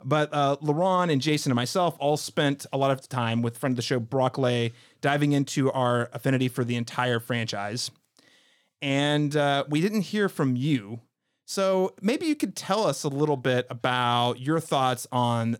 but uh Laurent and Jason and myself all spent a lot of time with friend of the show Brockley diving into our affinity for the entire franchise and uh we didn't hear from you so maybe you could tell us a little bit about your thoughts on